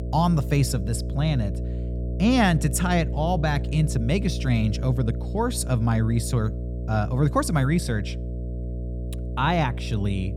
on the face of this planet. And to tie it all back into Mega Strange, over the course of my, resor- uh, over the course of my research, I actually